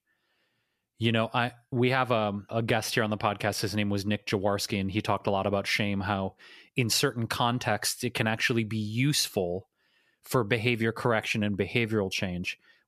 you know i we have a, a guest here on the podcast his name was nick jawarski and he talked a lot about shame how in certain contexts it can actually be useful for behavior correction and behavioral change